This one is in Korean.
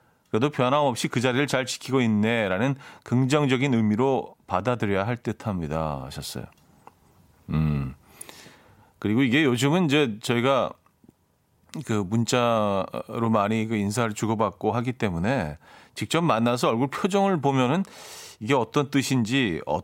그래도 변함없이 그 자리를 잘 지키고 있네 라는 긍정적인 의미로 받아들여야 할듯 합니다. 하셨어요. 음. 그리고 이게 요즘은 이제 저희가 그 문자로 많이 그 인사를 주고받고 하기 때문에 직접 만나서 얼굴 표정을 보면은 이게 어떤 뜻인지